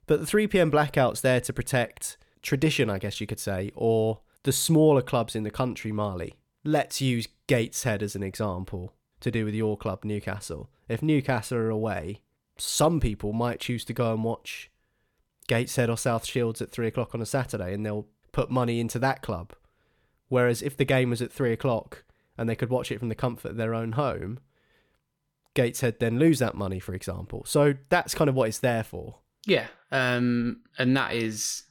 But the 3 p.m. blackout's there to protect tradition, I guess you could say, or the smaller clubs in the country, Marley. Let's use Gateshead as an example to do with your club, Newcastle. If Newcastle are away, some people might choose to go and watch Gateshead or South Shields at three o'clock on a Saturday and they'll put money into that club. Whereas if the game was at three o'clock and they could watch it from the comfort of their own home, Gateshead then lose that money, for example. So that's kind of what it's there for. Yeah, um, and that is